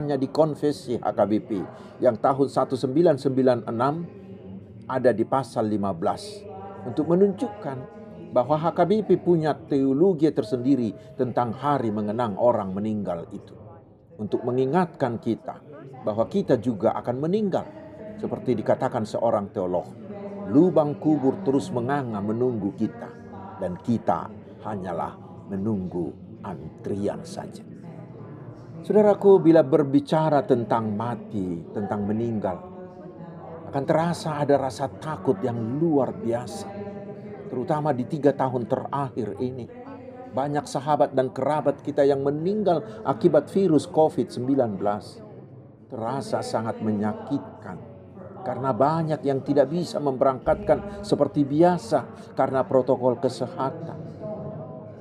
di konfesi HKBP yang tahun 1996 ada di pasal 15 untuk menunjukkan bahwa HKBP punya teologi tersendiri tentang hari mengenang orang meninggal itu. Untuk mengingatkan kita bahwa kita juga akan meninggal. Seperti dikatakan seorang teolog, lubang kubur terus menganga menunggu kita. Dan kita hanyalah menunggu antrian saja, saudaraku. Bila berbicara tentang mati, tentang meninggal, akan terasa ada rasa takut yang luar biasa, terutama di tiga tahun terakhir ini. Banyak sahabat dan kerabat kita yang meninggal akibat virus COVID-19 terasa sangat menyakitkan. Karena banyak yang tidak bisa memberangkatkan seperti biasa karena protokol kesehatan,